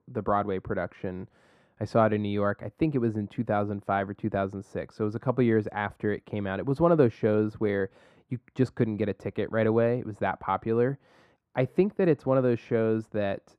the Broadway production. I saw it in New York, I think it was in 2005 or 2006. So it was a couple years after it came out. It was one of those shows where you just couldn't get a ticket right away. It was that popular. I think that it's one of those shows that